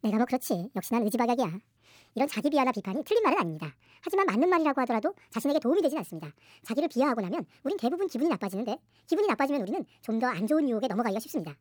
내가 뭐 그렇지 역시 난 의지박약이야 이런 자기 비하나 비판이 틀린 말은 아닙니다. 하지만 맞는 말이라고 하더라도 자신에게 도움이 되진 않습니다. 자기를 비하하고 나면 우린 대부분 기분이 나빠지는데 기분이 나빠지면 우리는 좀더안 좋은 유혹에 넘어가기가 쉽습니다.